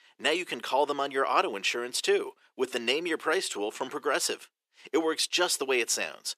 Now you can call them on your auto insurance too with the Name Your Price tool from Progressive. It works just the way it sounds.